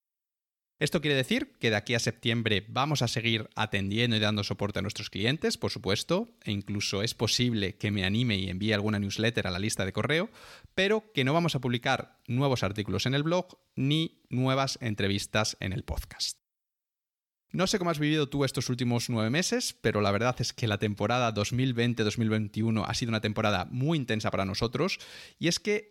Esto quiere decir que de aquí a septiembre vamos a seguir atendiendo y dando soporte a nuestros clientes, por supuesto, e incluso es posible que me anime y envíe alguna newsletter a la lista de correo, pero que no vamos a publicar nuevos artículos en el blog ni nuevas entrevistas en el podcast. No sé cómo has vivido tú estos últimos nueve meses, pero la verdad es que la temporada 2020-2021 ha sido una temporada muy intensa para nosotros y es que